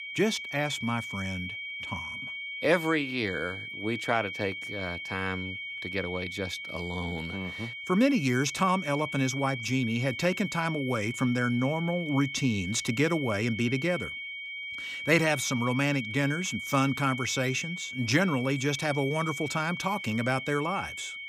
Just ask my friend, Tom. Every year, we try to take uh, time to get away just alone. Mm-hmm. For many years, Tom Ellop and his wife, Jeannie, had taken time away from their normal routines to get away and be together. They'd have some romantic dinners and fun conversations, and generally just have a wonderful time talking about their lives.